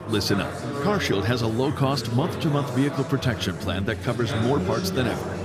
listen up. CarShield has a low-cost month-to-month vehicle protection plan that covers more parts than ever.